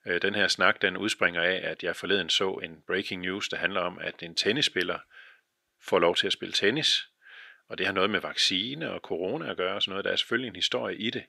Øh, den her snak, den udspringer af, at jeg forleden så en breaking news, der handler om, at en tennisspiller får lov til at spille tennis. Og det har noget med vaccine og corona at gøre og sådan noget. Der er selvfølgelig en historie i det.